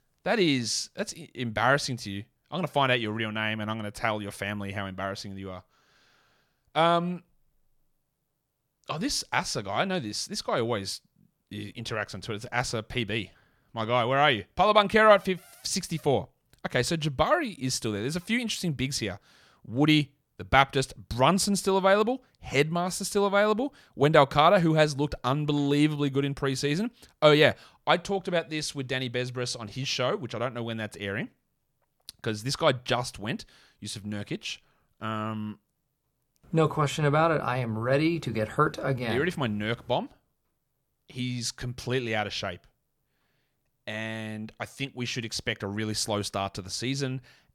That is that's embarrassing to you. I'm gonna find out your real name and I'm gonna tell your family how embarrassing you are. Um. Oh, this ASA guy. I know this. This guy always interacts on Twitter. It's ASA PB, my guy. Where are you, Palo at at 5- sixty-four. Okay, so Jabari is still there. There's a few interesting bigs here. Woody, the Baptist, Brunson still available. Headmaster still available. Wendell Carter, who has looked unbelievably good in preseason. Oh yeah, I talked about this with Danny Besbris on his show, which I don't know when that's airing, because this guy just went Yusuf Nurkic. Um. No question about it. I am ready to get hurt again. Are you ready for my Nurk bomb? He's completely out of shape, and I think we should expect a really slow start to the season